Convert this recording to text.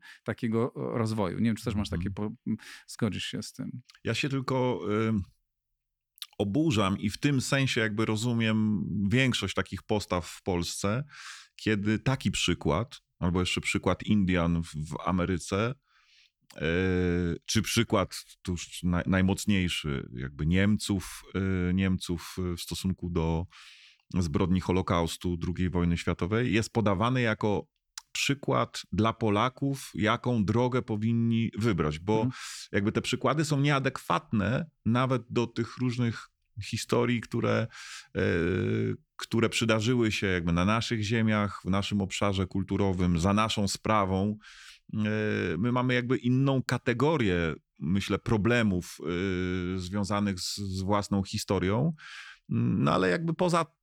takiego rozwoju. Nie wiem, czy też masz mm-hmm. takie, po- zgodzisz się z tym? Ja się tylko y- oburzam i w tym sensie jakby rozumiem większość takich postaw w Polsce, kiedy taki przykład, albo jeszcze przykład Indian w, w Ameryce, czy przykład tuż najmocniejszy jakby Niemców, Niemców w stosunku do zbrodni Holokaustu II wojny światowej jest podawany jako przykład dla Polaków, jaką drogę powinni wybrać, bo jakby te przykłady są nieadekwatne nawet do tych różnych historii, które, które przydarzyły się jakby na naszych ziemiach, w naszym obszarze kulturowym, za naszą sprawą, My mamy jakby inną kategorię, myślę, problemów związanych z, z własną historią. No ale jakby poza,